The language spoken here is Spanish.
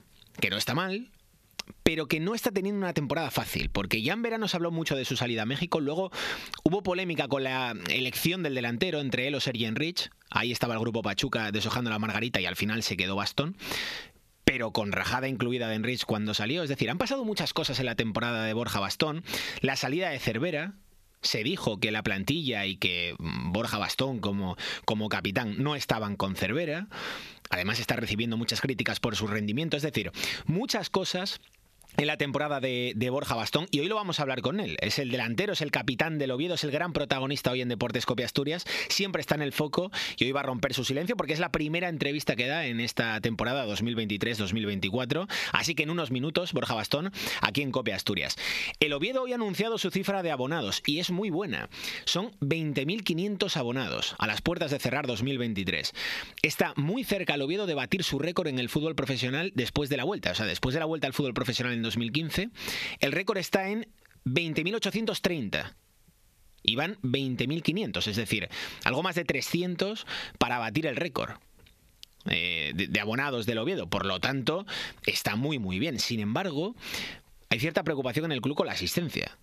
que no está mal, pero que no está teniendo una temporada fácil, porque ya en verano se habló mucho de su salida a México, luego hubo polémica con la elección del delantero entre él o Sergio Enrich. Ahí estaba el grupo Pachuca deshojando a la margarita y al final se quedó Bastón pero con rajada incluida de Enrich cuando salió, es decir, han pasado muchas cosas en la temporada de Borja Bastón, la salida de Cervera, se dijo que la plantilla y que Borja Bastón como como capitán no estaban con Cervera. Además está recibiendo muchas críticas por su rendimiento, es decir, muchas cosas en la temporada de, de Borja Bastón, y hoy lo vamos a hablar con él, es el delantero, es el capitán del Oviedo, es el gran protagonista hoy en Deportes Copia Asturias, siempre está en el foco, y hoy va a romper su silencio porque es la primera entrevista que da en esta temporada 2023-2024, así que en unos minutos, Borja Bastón, aquí en Copia Asturias. El Oviedo hoy ha anunciado su cifra de abonados, y es muy buena, son 20.500 abonados a las puertas de cerrar 2023. Está muy cerca el Oviedo de batir su récord en el fútbol profesional después de la vuelta. O sea, después de la vuelta al fútbol profesional en 2015, el récord está en 20.830. Y van 20.500, es decir, algo más de 300 para batir el récord eh, de, de abonados del Oviedo. Por lo tanto, está muy, muy bien. Sin embargo, hay cierta preocupación en el club con la asistencia.